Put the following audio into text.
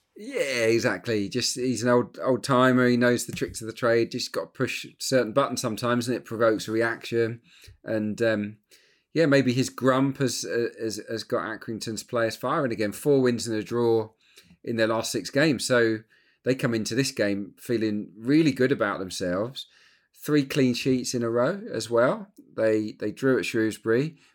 Yeah, exactly. Just he's an old old timer, he knows the tricks of the trade. Just got to push a certain buttons sometimes and it provokes a reaction. And um, yeah, maybe his grump has has, has got Accrington's players firing And again, four wins and a draw in their last six games. So they come into this game feeling really good about themselves. Three clean sheets in a row as well. They they drew at Shrewsbury,